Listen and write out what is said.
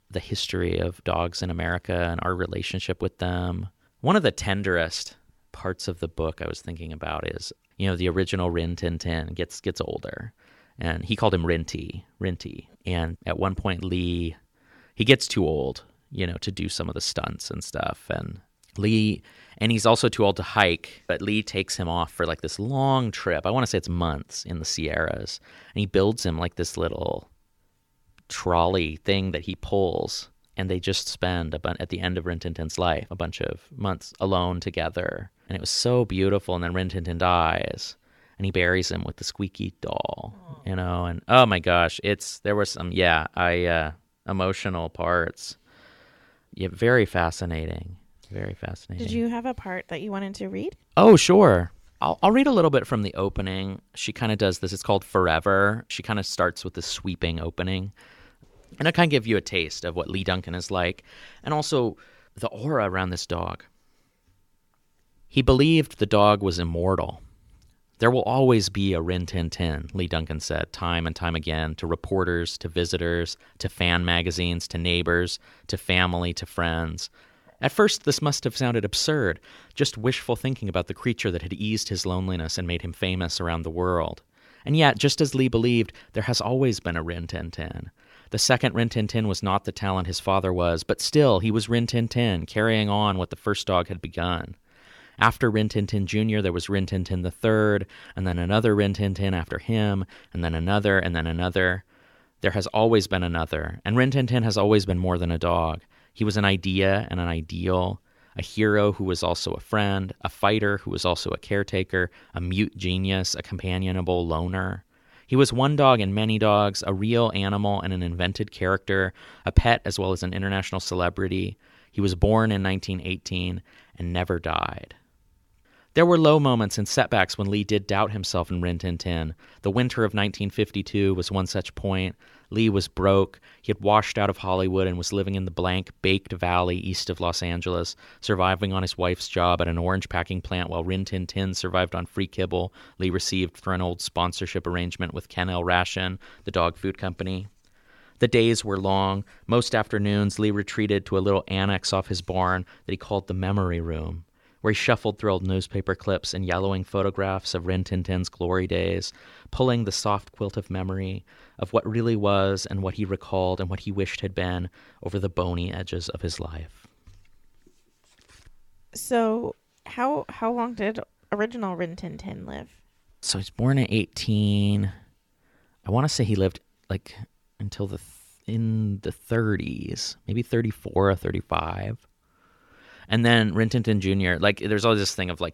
the history of dogs in america and our relationship with them one of the tenderest parts of the book i was thinking about is you know the original rin tin tin gets gets older and he called him Rinty, Rinty. And at one point, Lee, he gets too old, you know, to do some of the stunts and stuff. And Lee, and he's also too old to hike, but Lee takes him off for like this long trip. I want to say it's months in the Sierras. And he builds him like this little trolley thing that he pulls. And they just spend, a bu- at the end of Rintintintin's life, a bunch of months alone together. And it was so beautiful. And then Rintintin dies. And he buries him with the squeaky doll, oh. you know. And oh my gosh, it's there were some yeah, I uh, emotional parts. Yeah, very fascinating. Very fascinating. Did you have a part that you wanted to read? Oh sure, I'll, I'll read a little bit from the opening. She kind of does this. It's called forever. She kind of starts with a sweeping opening, and I kind of give you a taste of what Lee Duncan is like, and also the aura around this dog. He believed the dog was immortal. There will always be a Rin Tin tin, Lee Duncan said, time and time again, to reporters, to visitors, to fan magazines, to neighbors, to family, to friends. At first this must have sounded absurd, just wishful thinking about the creature that had eased his loneliness and made him famous around the world. And yet, just as Lee believed, there has always been a Rin Tin tin. The second Rin tin tin was not the talent his father was, but still he was Rin Tin Tin, carrying on what the first dog had begun. After Rin Tin Jr., there was Rin Tin III, and then another Rin Tin after him, and then another, and then another. There has always been another, and Rin Tin has always been more than a dog. He was an idea and an ideal, a hero who was also a friend, a fighter who was also a caretaker, a mute genius, a companionable loner. He was one dog and many dogs, a real animal and an invented character, a pet as well as an international celebrity. He was born in 1918 and never died. There were low moments and setbacks when Lee did doubt himself in Rin Tin Tin. The winter of 1952 was one such point. Lee was broke. He had washed out of Hollywood and was living in the blank, baked valley east of Los Angeles, surviving on his wife's job at an orange packing plant while Rin Tin Tin survived on free kibble Lee received for an old sponsorship arrangement with Kennel L. Ration, the dog food company. The days were long. Most afternoons, Lee retreated to a little annex off his barn that he called the memory room. Where he shuffled through old newspaper clips and yellowing photographs of Rin Tin Tin's glory days, pulling the soft quilt of memory of what really was and what he recalled and what he wished had been over the bony edges of his life. So, how how long did original Rin Tin, Tin live? So he's born at eighteen. I want to say he lived like until the th- in the thirties, maybe thirty four or thirty five and then Tin Jr. like there's always this thing of